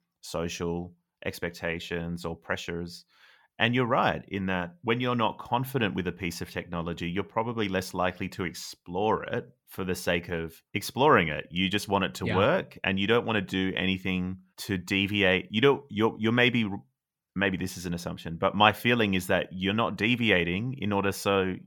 social expectations or pressures. And you're right in that when you're not confident with a piece of technology, you're probably less likely to explore it for the sake of exploring it. You just want it to yeah. work and you don't want to do anything to deviate. You don't, you're, you're maybe. Maybe this is an assumption, but my feeling is that you're not deviating in order so